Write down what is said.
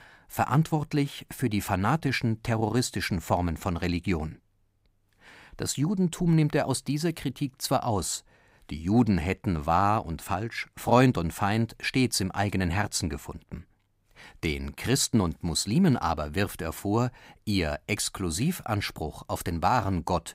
verantwortlich für die fanatischen, terroristischen Formen von Religion. Das Judentum nimmt er aus dieser Kritik zwar aus, die Juden hätten wahr und falsch, Freund und Feind stets im eigenen Herzen gefunden. Den Christen und Muslimen aber wirft er vor, ihr Exklusivanspruch auf den wahren Gott